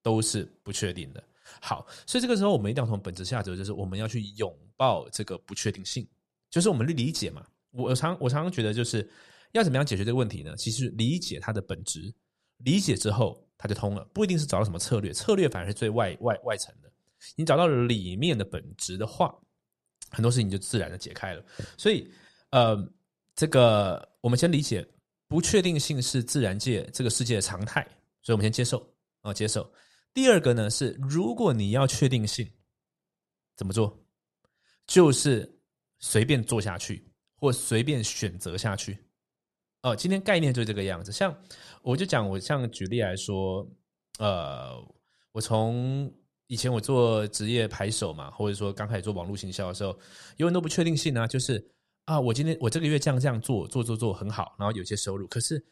都是不确定的。好，所以这个时候我们一定要从本质下走，就是我们要去拥抱这个不确定性，就是我们理解嘛。我常我常常觉得，就是要怎么样解决这个问题呢？其实理解它的本质，理解之后它就通了，不一定是找到什么策略，策略反而是最外外外层的。你找到里面的本质的话。很多事情就自然的解开了，所以，呃，这个我们先理解，不确定性是自然界这个世界的常态，所以我们先接受啊、哦，接受。第二个呢是，如果你要确定性，怎么做？就是随便做下去，或随便选择下去。哦，今天概念就这个样子。像我就讲，我像举例来说，呃，我从。以前我做职业牌手嘛，或者说刚开始做网络行销的时候，有很都不确定性呢、啊，就是啊，我今天我这个月这样这样做做做做很好，然后有些收入，可是